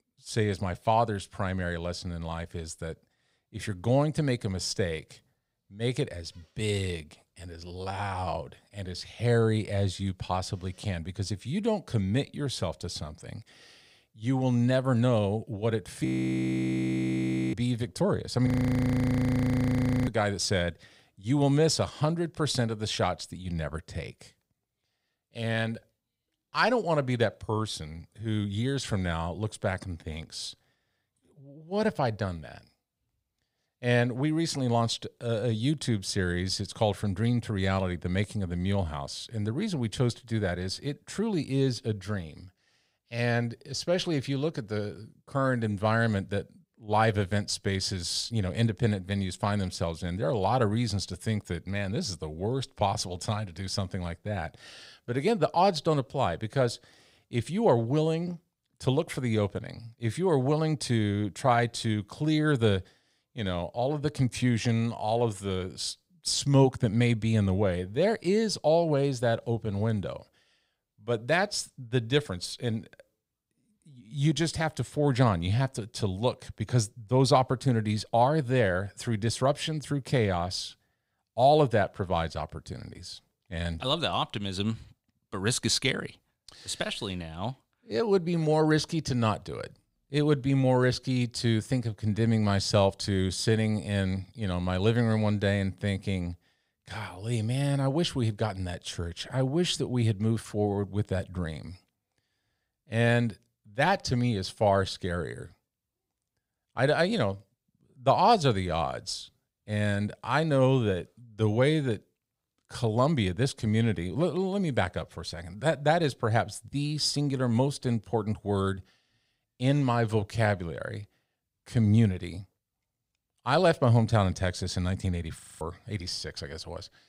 say is my father's primary lesson in life is that if you're going to make a mistake, make it as big and as loud and as hairy as you possibly can. Because if you don't commit yourself to something, you will never know what it feels be victorious. I mean, the guy that said, you will miss a hundred percent of the shots that you never take. And I don't want to be that person who years from now looks back and thinks, what if I'd done that? And we recently launched a YouTube series. It's called From Dream to Reality The Making of the Mule House. And the reason we chose to do that is it truly is a dream. And especially if you look at the current environment that, live event spaces, you know, independent venues find themselves in. There are a lot of reasons to think that man, this is the worst possible time to do something like that. But again, the odds don't apply because if you are willing to look for the opening, if you are willing to try to clear the, you know, all of the confusion, all of the smoke that may be in the way, there is always that open window. But that's the difference in you just have to forge on. You have to, to look because those opportunities are there through disruption, through chaos. All of that provides opportunities. And I love the optimism, but risk is scary. Especially now. It would be more risky to not do it. It would be more risky to think of condemning myself to sitting in, you know, my living room one day and thinking, Golly, man, I wish we had gotten that church. I wish that we had moved forward with that dream. And that to me is far scarier I, I you know the odds are the odds and i know that the way that columbia this community l- let me back up for a second that that is perhaps the singular most important word in my vocabulary community i left my hometown in texas in